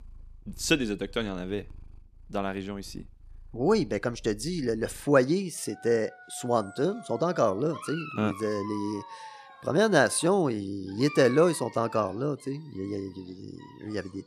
Tu des Autochtones, il y en avait dans la région ici. Oui, bien comme je te dis, le, le foyer, c'était Swanton, ils sont encore là, tu sais, hein. euh, les... Première nation, ils étaient là, ils sont encore là. Tu il y avait des